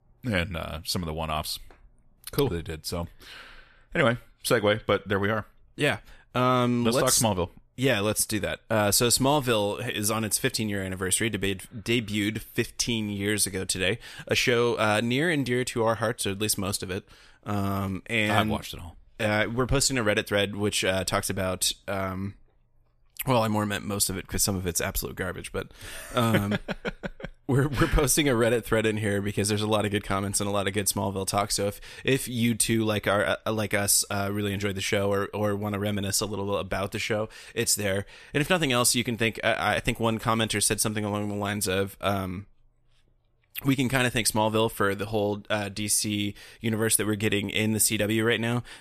and uh some of the one offs cool that they did. So anyway, segue, but there we are. Yeah. Um let's, let's talk Smallville. Yeah, let's do that. Uh so Smallville is on its fifteen year anniversary, deb- debuted fifteen years ago today. A show uh near and dear to our hearts, or at least most of it. Um and I've watched it all. Yeah. Uh we're posting a Reddit thread which uh talks about um well, I more meant most of it because some of it's absolute garbage. But um, we're we're posting a Reddit thread in here because there's a lot of good comments and a lot of good smallville talk. So if if you too, like are uh, like us, uh, really enjoyed the show or or want to reminisce a little about the show, it's there. And if nothing else, you can think. I, I think one commenter said something along the lines of. Um, we can kind of thank Smallville for the whole uh, DC universe that we're getting in the CW right now.